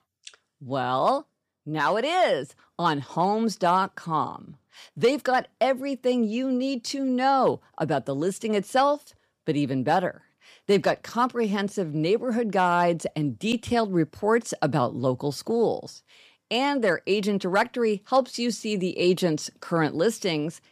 Well, now it is on homes.com. They've got everything you need to know about the listing itself, but even better, they've got comprehensive neighborhood guides and detailed reports about local schools. And their agent directory helps you see the agent's current listings